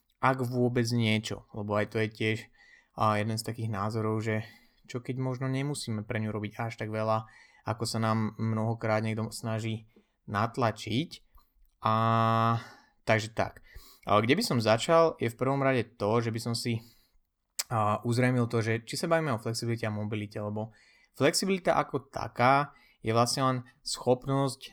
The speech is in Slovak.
ak vôbec niečo. Lebo aj to je tiež a jeden z takých názorov, že čo keď možno nemusíme pre ňu robiť až tak veľa, ako sa nám mnohokrát niekto snaží natlačiť. A takže tak. Ale kde by som začal, je v prvom rade to, že by som si uzrejmil to, že či sa bavíme o flexibilite a mobilite, lebo flexibilita ako taká je vlastne len schopnosť